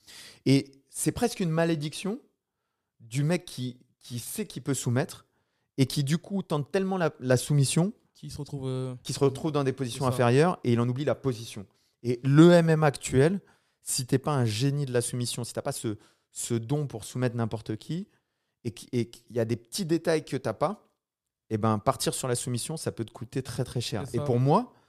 Et c'est presque une malédiction du mec qui, qui sait qu'il peut soumettre, et qui du coup tente tellement la, la soumission, qu'il se, retrouve euh... qu'il se retrouve dans des positions ça, inférieures, et il en oublie la position. Et le MM actuel, si t'es pas un génie de la soumission, si t'as pas ce, ce don pour soumettre n'importe qui, et qu'il et, y a des petits détails que tu n'as pas, et ben, partir sur la soumission, ça peut te coûter très très cher. Ça, et ouais. pour moi...